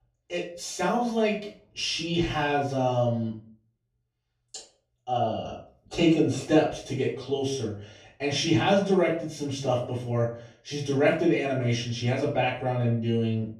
it sounds like she has um uh taken steps to get closer and she has directed some stuff before. She's directed animation. She has a background in doing